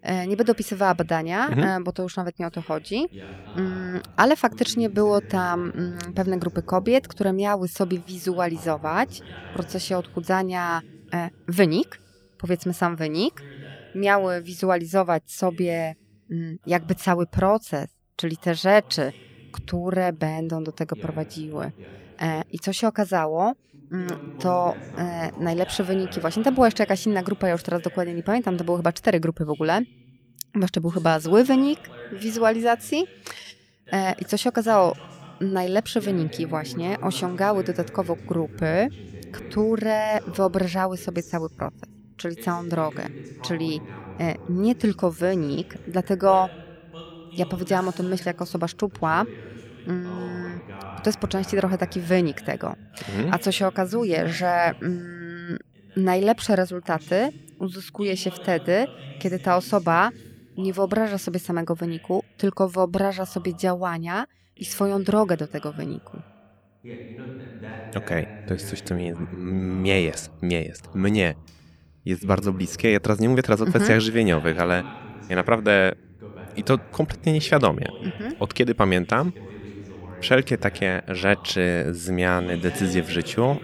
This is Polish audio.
Nie będę opisywała badania, mhm. bo to już nawet nie o to chodzi, ale faktycznie było tam pewne grupy kobiet, które miały sobie wizualizować w procesie odchudzania wynik, powiedzmy sam wynik. Miały wizualizować sobie jakby cały proces, czyli te rzeczy, które będą do tego prowadziły. I co się okazało, to najlepsze wyniki, właśnie, to była jeszcze jakaś inna grupa, ja już teraz dokładnie nie pamiętam, to było chyba cztery grupy w ogóle, bo jeszcze był chyba zły wynik w wizualizacji. I co się okazało, najlepsze wyniki właśnie osiągały dodatkowo grupy, które wyobrażały sobie cały proces, czyli całą drogę, czyli nie tylko wynik, dlatego ja powiedziałam o tym myśl jako osoba szczupła, to jest po części trochę taki wynik tego. Mhm. A co się okazuje, że najlepsze rezultaty uzyskuje się wtedy, kiedy ta osoba nie wyobraża sobie samego wyniku, tylko wyobraża sobie działania i swoją drogę do tego wyniku. Okej, okay. to jest coś co mnie jest. mnie jest, mnie jest. Mnie jest bardzo bliskie. Ja teraz nie mówię teraz o mhm. kwestiach żywieniowych, ale ja naprawdę i to kompletnie nieświadomie. Mhm. Od kiedy pamiętam, wszelkie takie rzeczy, zmiany, decyzje w życiu.